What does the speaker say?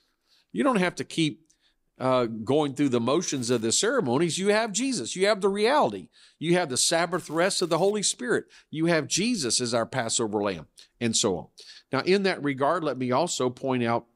you don't have to keep uh, going through the motions of the ceremonies you have jesus you have the reality you have the sabbath rest of the holy spirit you have jesus as our passover lamb and so on now in that regard let me also point out